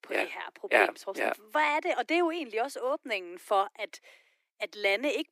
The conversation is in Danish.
på ja. det her problem. Ja. Ja. hvad er det? Og det er jo egentlig også åbningen for at, at lande